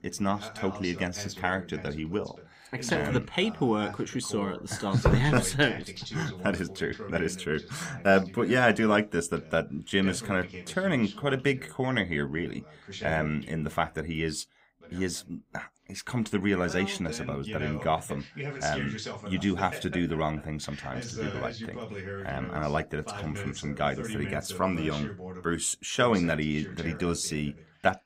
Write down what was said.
it's not totally against his character that he will. Except um, for the paperwork, which we saw at the start of the episode. that is true. That is true. Uh, but yeah, I do like this that, that Jim is kind of turning quite a big corner here, really. Um, in the fact that he is, he is, he's come to the realization, I suppose, that in Gotham, um, you do have to do the wrong thing sometimes to do the right thing. Um, and I like that it's come from some guidance that he gets from the young Bruce, showing that he, that he does see that